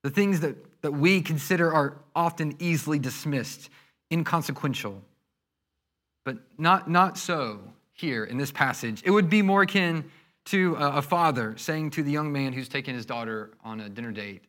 The things that, that we consider are often easily dismissed, inconsequential, but not, not so here in this passage. It would be more akin to a father saying to the young man who's taken his daughter on a dinner date,